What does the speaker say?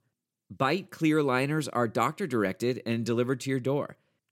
Bite clear liners are doctor directed and delivered to your door.